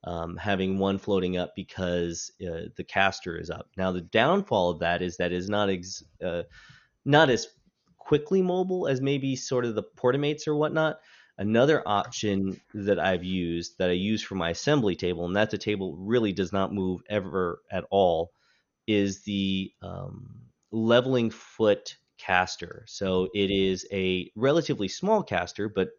Um, having one floating up because uh, the caster is up. Now the downfall of that is that is not ex- uh, not as quickly mobile as maybe sort of the portamates or whatnot. Another option that I've used that I use for my assembly table, and that's a table really does not move ever at all, is the um, leveling foot caster. So it is a relatively small caster, but